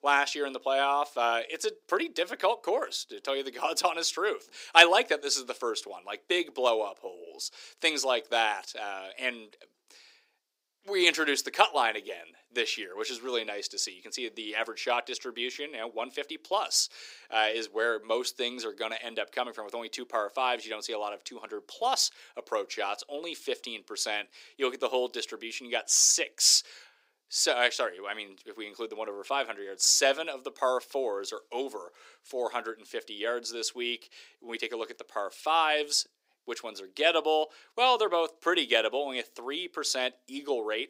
last year in the playoff. Uh, it's a pretty difficult course, to tell you the God's honest truth. I like that this is the first one, like, big blow up holes, things like that. Uh, and. We introduced the cut line again this year, which is really nice to see. You can see the average shot distribution, you know, 150 plus uh, is where most things are going to end up coming from. With only two par fives, you don't see a lot of 200 plus approach shots, only 15%. You look at the whole distribution, you got six. So, uh, sorry, I mean, if we include the one over 500 yards, seven of the par fours are over 450 yards this week. When we take a look at the par fives, which ones are gettable? Well, they're both pretty gettable. Only a 3% eagle